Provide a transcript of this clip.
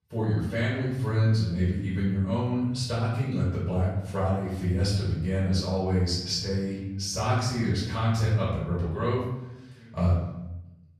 For your family, friends, and maybe even your own stocking, let the Black Friday fiesta begin. As always, stay soxy. There's content up at Rebel Grove. May uh,